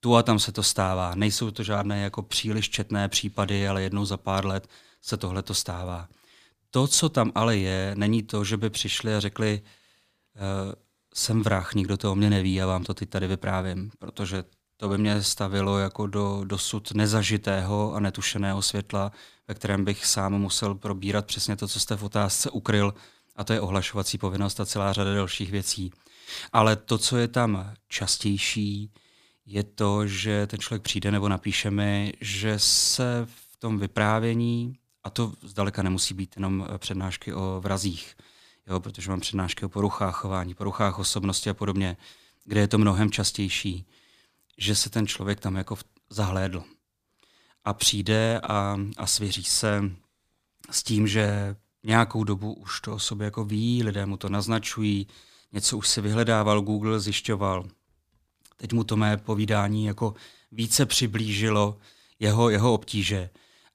tu a tam se to stává. Nejsou to žádné jako příliš četné případy, ale jednou za pár let se tohle to stává. To, co tam ale je, není to, že by přišli a řekli, uh, jsem vrah, nikdo to o mě neví a vám to teď tady vyprávím, protože to by mě stavilo jako do dosud nezažitého a netušeného světla, ve kterém bych sám musel probírat přesně to, co jste v otázce ukryl, a to je ohlašovací povinnost a celá řada dalších věcí. Ale to, co je tam častější, je to, že ten člověk přijde nebo napíše mi, že se v tom vyprávění, a to zdaleka nemusí být jenom přednášky o vrazích, jo, protože mám přednášky o poruchách chování, poruchách osobnosti a podobně, kde je to mnohem častější, že se ten člověk tam jako v- zahlédl a přijde a, a svěří se s tím, že nějakou dobu už to sobě jako ví, lidé mu to naznačují, něco už si vyhledával, Google zjišťoval teď mu to mé povídání jako více přiblížilo jeho, jeho obtíže